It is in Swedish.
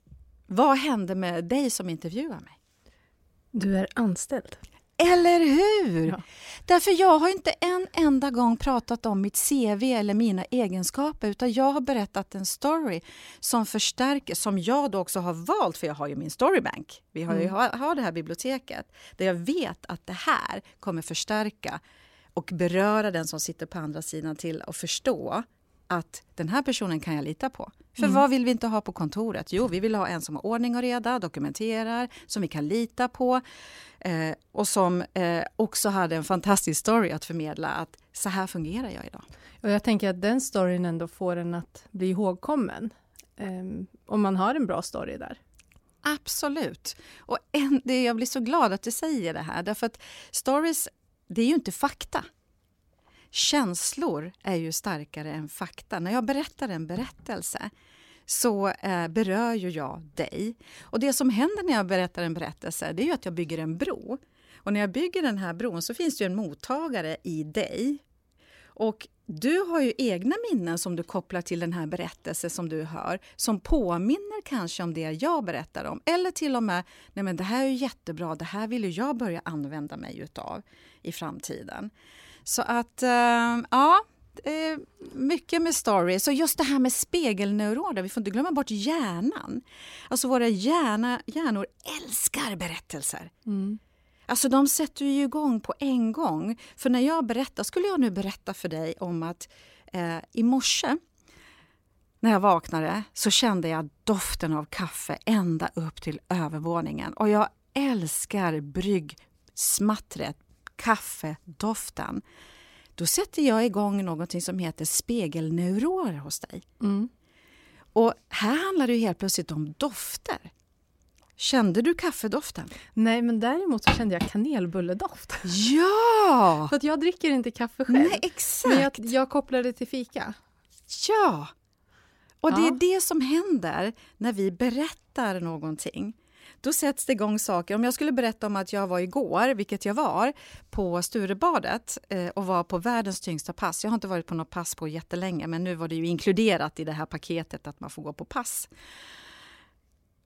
Vad händer med dig som intervjuar mig? Du är anställd. Eller hur? Ja. Därför jag har inte en enda gång pratat om mitt CV eller mina egenskaper utan jag har berättat en story som förstärker, som jag då också har valt för jag har ju min storybank. Vi har ju mm. ha, ha det här biblioteket, där jag vet att det här kommer förstärka och beröra den som sitter på andra sidan till att förstå att den här personen kan jag lita på. För mm. vad vill vi inte ha på kontoret? Jo, vi vill ha en som har ordning och reda, dokumenterar, som vi kan lita på. Eh, och som eh, också hade en fantastisk story att förmedla, att så här fungerar jag idag. Och jag tänker att den storyn ändå får en att bli ihågkommen. Eh, om man har en bra story där. Absolut. Och en, jag blir så glad att du säger det här, därför att stories det är ju inte fakta. Känslor är ju starkare än fakta. När jag berättar en berättelse så berör ju jag dig. Och det som händer när jag berättar en berättelse det är ju att jag bygger en bro. Och när jag bygger den här bron så finns det en mottagare i dig. Och du har ju egna minnen som du kopplar till den här berättelsen som du hör. Som påminner kanske om det jag berättar om. Eller till och med, Nej, men det här är ju jättebra, det här vill jag börja använda mig utav i framtiden. Så att... Uh, ja, uh, mycket med stories. Just det här med spegelneuroder. Vi får inte glömma bort hjärnan. Alltså våra hjärna, hjärnor älskar berättelser. Mm. Alltså, de sätter ju igång på en gång. För när jag berättar. Skulle jag nu berätta för dig om att uh, i morse när jag vaknade så kände jag doften av kaffe ända upp till övervåningen. Och jag älskar bryggsmattret. Kaffedoften. Då sätter jag igång något som heter spegelneurorer hos dig. Mm. Och Här handlar det ju helt plötsligt om dofter. Kände du kaffedoften? Nej, men däremot så kände jag kanelbulledoft. ja! Så att jag dricker inte kaffe själv. Nej, exakt. Men jag, jag kopplar det till fika. Ja! Och ja. det är det som händer när vi berättar någonting- då sätts det igång saker. Om jag skulle berätta om att jag var igår, vilket jag var, på Sturebadet och var på världens tyngsta pass. Jag har inte varit på något pass på jättelänge, men nu var det ju inkluderat i det här paketet att man får gå på pass.